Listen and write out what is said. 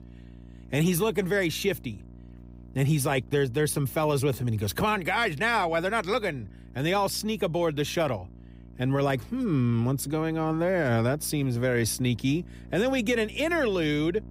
and he's looking very shifty. And he's like, there's there's some fellas with him. And he goes, come on, guys, now, why they're not looking. And they all sneak aboard the shuttle. And we're like, hmm, what's going on there? That seems very sneaky. And then we get an interlude